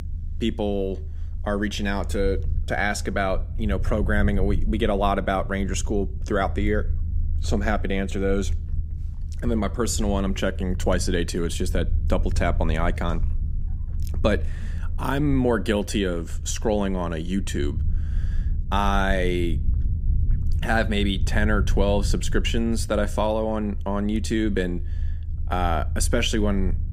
people are reaching out to to ask about you know programming. We we get a lot about Ranger School throughout the year, so I'm happy to answer those. And then my personal one, I'm checking twice a day too. It's just that double tap on the icon. But I'm more guilty of scrolling on a YouTube. I have maybe 10 or 12 subscriptions that I follow on, on YouTube. and uh, especially when